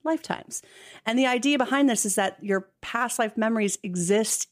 lifetimes. And the idea behind this is that your past life memories exist